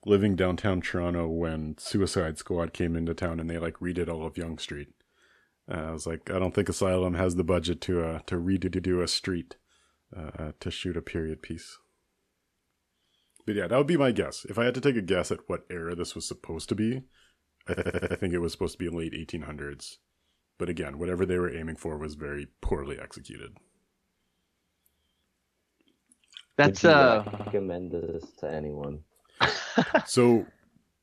living downtown toronto when suicide squad came into town and they like redid all of young street uh, i was like i don't think asylum has the budget to, uh, to redo a street uh, uh, to shoot a period piece but yeah that would be my guess if i had to take a guess at what era this was supposed to be i think it was supposed to be in the late 1800s but again whatever they were aiming for was very poorly executed I wouldn't uh... recommend this to anyone. so,